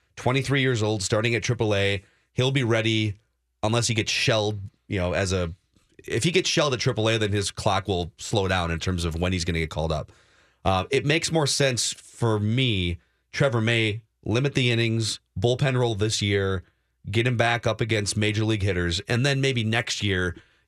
23 years old, starting at AAA, he'll be ready unless he gets shelled, you know, as a if he gets shelled at AAA, then his clock will slow down in terms of when he's going to get called up. Uh, it makes more sense for me. Trevor may limit the innings, bullpen roll this year, get him back up against major league hitters, and then maybe next year